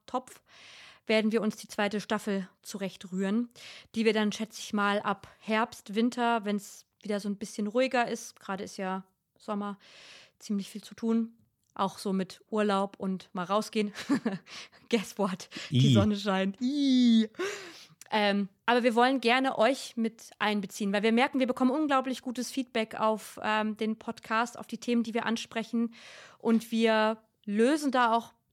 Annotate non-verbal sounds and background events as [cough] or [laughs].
werden wir uns die zweite Staffel zurecht rühren, die wir dann, schätze ich mal, ab Herbst, Winter, wenn es wieder so ein bisschen ruhiger ist. Gerade ist ja Sommer, ziemlich viel zu tun. Auch so mit Urlaub und mal rausgehen. [laughs] Guess what? I. Die Sonne scheint. Ähm, aber wir wollen gerne euch mit einbeziehen, weil wir merken, wir bekommen unglaublich gutes Feedback auf ähm, den Podcast, auf die Themen, die wir ansprechen. Und wir lösen da auch